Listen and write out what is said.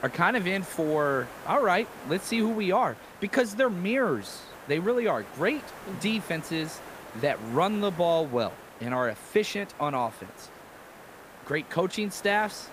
are kind of in for, all right, let's see who we are because they're mirrors. They really are great defenses that run the ball well and are efficient on offense. Great coaching staffs.